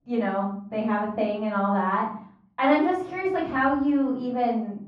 you know, they have a thing and all that. And I'm just curious like how you even